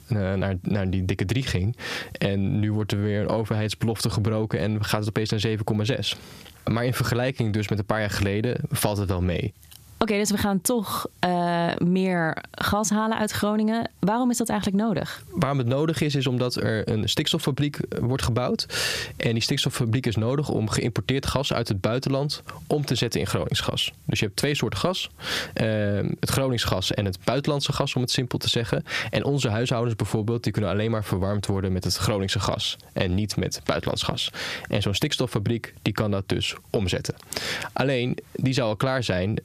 uh, naar, naar die dikke drie ging. En nu wordt er weer een overheidsbelofte gebroken en gaat het opeens naar 7,6. Maar in vergelijking dus met een paar jaar geleden valt het wel mee. Oké, okay, dus we gaan toch uh, meer gas halen uit Groningen. Waarom is dat eigenlijk nodig? Waarom het nodig is, is omdat er een stikstoffabriek wordt gebouwd. En die stikstoffabriek is nodig om geïmporteerd gas uit het buitenland om te zetten in Groningsgas. Dus je hebt twee soorten gas: uh, het Groningsgas en het buitenlandse gas, om het simpel te zeggen. En onze huishoudens bijvoorbeeld die kunnen alleen maar verwarmd worden met het Groningse gas en niet met buitenlands gas. En zo'n stikstoffabriek die kan dat dus omzetten. Alleen die zou al klaar zijn